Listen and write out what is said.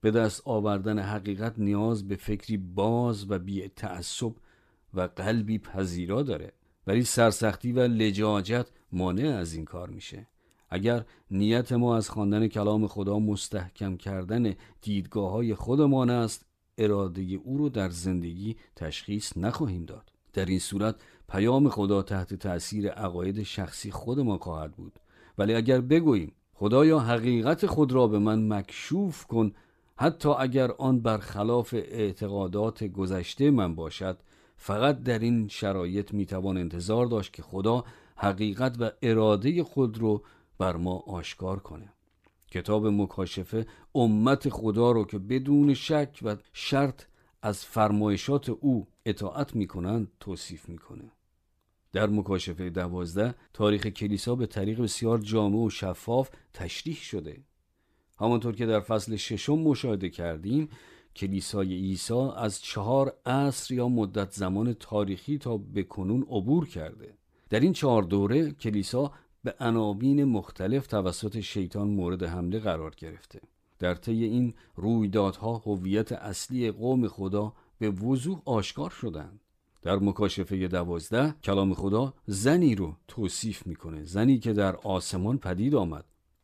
به دست آوردن حقیقت نیاز به فکری باز و بی تعصب و قلبی پذیرا داره، ولی سرسختی و لجاجت مانع از این کار میشه. اگر نیت ما از خواندن کلام خدا مستحکم کردن دیدگاه های خودمان است اراده او رو در زندگی تشخیص نخواهیم داد در این صورت پیام خدا تحت تأثیر عقاید شخصی خود ما خواهد بود ولی اگر بگوییم خدایا حقیقت خود را به من مکشوف کن حتی اگر آن برخلاف اعتقادات گذشته من باشد فقط در این شرایط میتوان انتظار داشت که خدا حقیقت و اراده خود را بر ما آشکار کنه کتاب مکاشفه امت خدا رو که بدون شک و شرط از فرمایشات او اطاعت میکنند توصیف میکنه در مکاشفه دوازده تاریخ کلیسا به طریق بسیار جامع و شفاف تشریح شده همانطور که در فصل ششم مشاهده کردیم کلیسای عیسی از چهار عصر یا مدت زمان تاریخی تا به کنون عبور کرده در این چهار دوره کلیسا به عناوین مختلف توسط شیطان مورد حمله قرار گرفته در طی این رویدادها هویت اصلی قوم خدا به وضوح آشکار شدند در مکاشفه دوازده کلام خدا زنی رو توصیف میکنه زنی که در آسمان پدید آمد